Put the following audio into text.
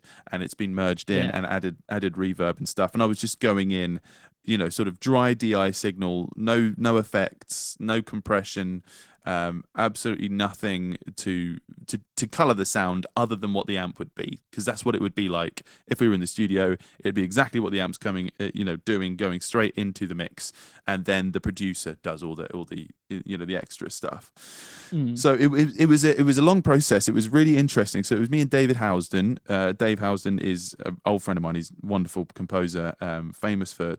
and it's been merged in yeah. and added added reverb and stuff. And I was just going in, you know, sort of dry DI signal, no no effects, no compression. Um, absolutely nothing to to, to color the sound other than what the amp would be because that's what it would be like if we were in the studio it'd be exactly what the amps coming you know doing going straight into the mix and then the producer does all the all the you know the extra stuff mm. so it it, it was a, it was a long process it was really interesting so it was me and david housden uh, dave housden is an old friend of mine he's a wonderful composer um, famous for